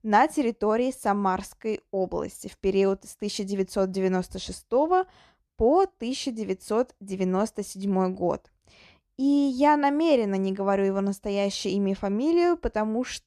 на территории Самарской области в период с 1996 по 1997 год. И я намеренно не говорю его настоящее имя и фамилию, потому